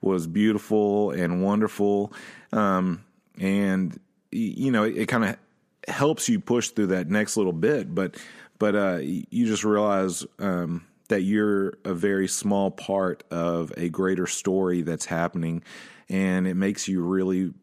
was beautiful and wonderful. Um, and you know, it, it kind of helps you push through that next little bit, but, but, uh, you just realize, um, that you're a very small part of a greater story that's happening. And it makes you really